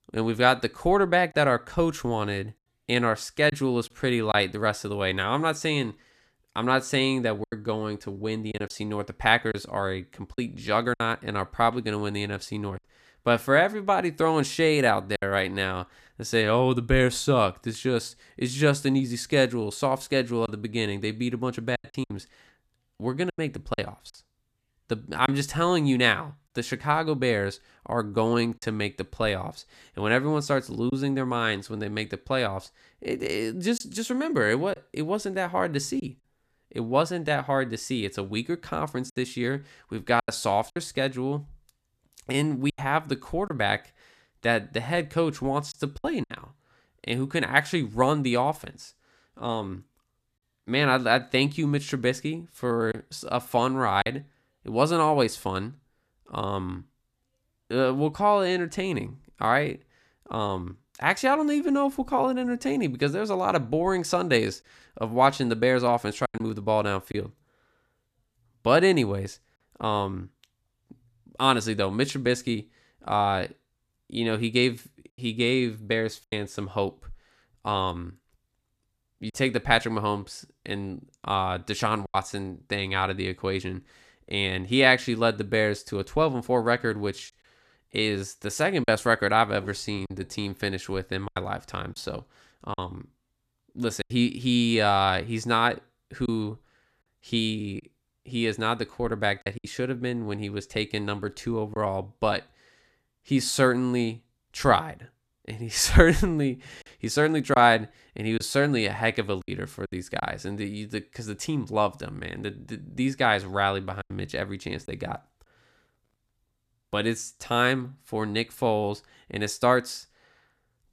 and we've got the quarterback that our coach wanted and our schedule is pretty light the rest of the way now. I'm not saying I'm not saying that we're going to win the NFC North. The Packers are a complete juggernaut and are probably going to win the NFC North. But for everybody throwing shade out there right now and say, "Oh, the Bears suck." It's just it's just an easy schedule, soft schedule at the beginning. They beat a bunch of bad teams. We're going to make the playoffs. The, I'm just telling you now, the Chicago Bears are going to make the playoffs. And when everyone starts losing their minds when they make the playoffs, it, it, just just remember it, it wasn't that hard to see. It wasn't that hard to see. It's a weaker conference this year. We've got a softer schedule. And we have the quarterback that the head coach wants to play now and who can actually run the offense. Um, man, I, I thank you, Mitch Trubisky, for a fun ride. It wasn't always fun. Um, uh, we'll call it entertaining. All right. Um, actually, I don't even know if we'll call it entertaining because there's a lot of boring Sundays. Of watching the Bears offense try and move the ball downfield. But anyways, um honestly though, Mitch Trubisky, uh, you know, he gave he gave Bears fans some hope. Um you take the Patrick Mahomes and uh Deshaun Watson thing out of the equation, and he actually led the Bears to a twelve and four record, which is the second best record I've ever seen the team finish with in my lifetime. So, um Listen, he he uh, he's not who he, he is not the quarterback that he should have been when he was taken number two overall. But he certainly tried, and he certainly he certainly tried, and he was certainly a heck of a leader for these guys, and the because the, the, the team loved him, man. The, the, these guys rallied behind Mitch every chance they got. But it's time for Nick Foles, and it starts